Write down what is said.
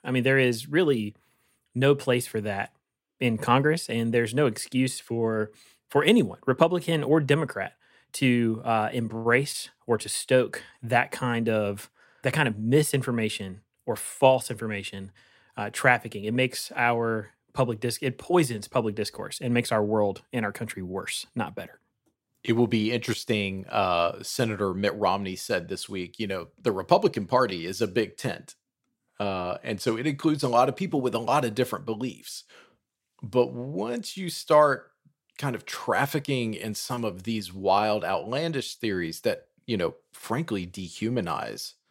I mean, there is really no place for that in Congress, and there's no excuse for for anyone, Republican or Democrat, to uh, embrace or to stoke that kind of that kind of misinformation or false information uh, trafficking. It makes our public disc it poisons public discourse and makes our world and our country worse, not better. It will be interesting. Uh, Senator Mitt Romney said this week, you know, the Republican Party is a big tent. Uh, and so it includes a lot of people with a lot of different beliefs. But once you start kind of trafficking in some of these wild, outlandish theories that, you know, frankly dehumanize